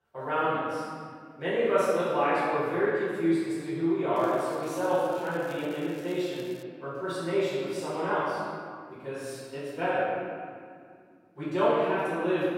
around us? Many of us live lives where we're very confused as to who we are, and so we settle for trying to be an imitation or impersonation of someone else because it's better. We don't have to live